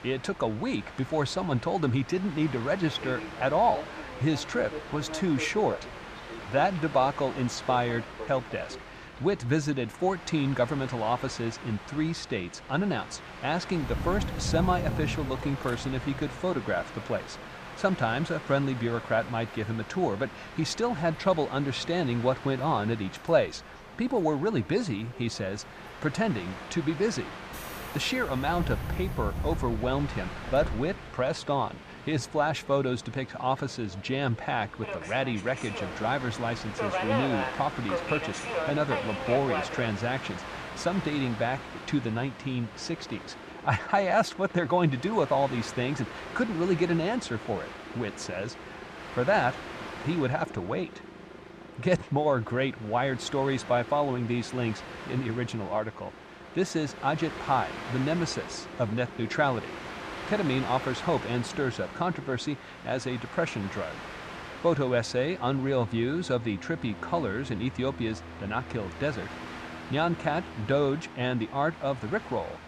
It took a week before someone told him he didn't need to register at all. His trip was too short. That debacle inspired Help Desk. Witt visited 14 governmental offices in three states unannounced, asking the first semi-official looking person if he could photograph the place. Sometimes a friendly bureaucrat might give him a tour, but he still had trouble understanding what went on at each place. People were really busy, he says, pretending to be busy. The sheer amount of paper overwhelmed him, but Witt pressed on. His flash photos depict offices jam-packed with the ratty wreckage of driver's licenses renewed, properties purchased, and other laborious transactions, some dating back to the 1960s. I, I asked what they're going to do with all these things and couldn't really get an answer for it, Witt says. For that, he would have to wait. Get more great Wired stories by following these links in the original article. This is Ajit Pai, the nemesis of net neutrality. Ketamine offers hope and stirs up controversy as a depression drug. Photo essay: Unreal views of the trippy colors in Ethiopia's Danakil Desert. Nyan Cat, Doge, and the art of the Rickroll.